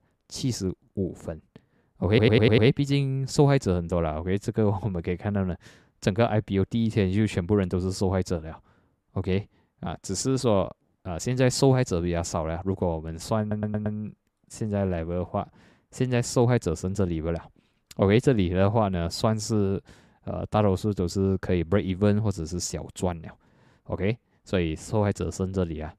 ，七十五分。OK，毕竟受害者很多了。OK，这个我们可以看到呢，整个 IPO 第一天就全部人都是受害者了。OK 啊，只是说，呃，现在受害者比较少了。如果我们算现在 level 的话，现在受害者甚这里不了。OK，这里的话呢，算是呃，大多数都是可以 break even 或者是小赚了。OK，所以受害者甚这里啊。